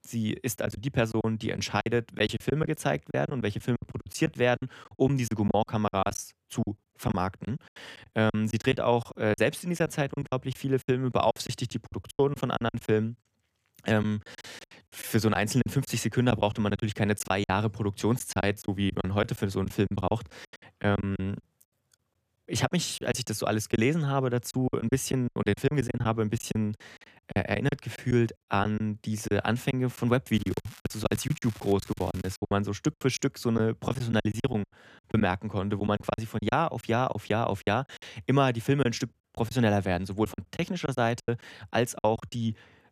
Sie ist also die Person, die entscheidet, welche Filme gezeigt werden und welche Filme produziert werden, um diese Gaumont-Kameras. Zu vermarkten. Ähm, sie dreht auch äh, selbst in dieser Zeit unglaublich viele Filme, beaufsichtigt die Produktionen von anderen Filmen. Ähm, für so einen einzelnen 50-Sekünder brauchte man natürlich keine zwei Jahre Produktionszeit, so wie man heute für so einen Film braucht. Ähm, ich habe mich, als ich das so alles gelesen habe, dazu ein bisschen und den Film gesehen habe, ein bisschen. Er erinnert gefühlt an diese Anfänge von Webvideo, also so als YouTube groß geworden ist, wo man so Stück für Stück so eine Professionalisierung bemerken konnte, wo man quasi von Jahr auf Jahr auf Jahr auf Jahr immer die Filme ein Stück professioneller werden, sowohl von technischer Seite als auch die,